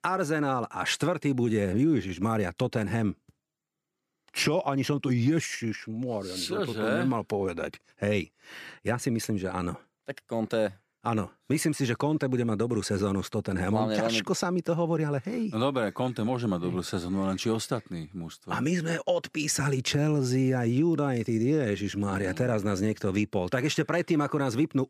Arsenal a štvrtý bude... Ju, ježiš, Mária, Tottenham. Čo? Ani som tu ježiš, Már, ja to, to nemal povedať. Hej, ja si myslím, že áno. Tak, Conte, Áno, myslím si, že Conte bude mať dobrú sezónu s Tottenhamom. Máme ťažko mi... sa mi to hovorí, ale hej. No dobré, Conte môže mať dobrú sezónu, len či ostatní mužstvo. A my sme odpísali Chelsea a United, ježiš Mária, teraz nás niekto vypol. Tak ešte predtým, ako nás vypnú